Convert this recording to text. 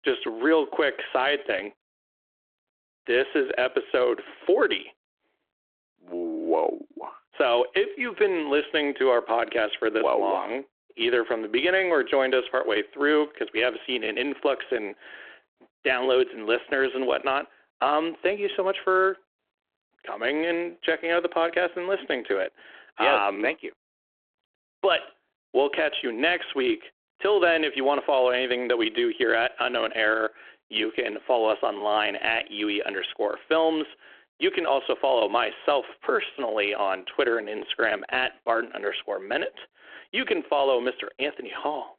just a real quick side thing. This is episode 40. Whoa. So if you've been listening to our podcast for this Whoa. long. Either from the beginning or joined us partway through because we have seen an influx in downloads and listeners and whatnot. Um, thank you so much for coming and checking out the podcast and listening to it. Yes, um, thank you. But we'll catch you next week. Till then, if you want to follow anything that we do here at Unknown Error, you can follow us online at ue underscore films. You can also follow myself personally on Twitter and Instagram at Barton underscore minute. You can follow Mr. Anthony Hall